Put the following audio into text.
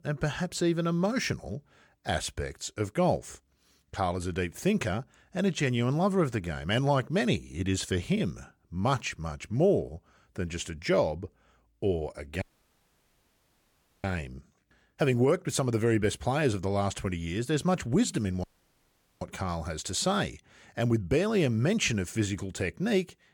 and perhaps even emotional aspects of golf. Carl is a deep thinker and a genuine lover of the game, and like many, it is for him much, much more than just a job or a game. Having worked with some of the very best players of the last 20 years, there's much wisdom in what Carl has to say. And with barely a mention of physical technique,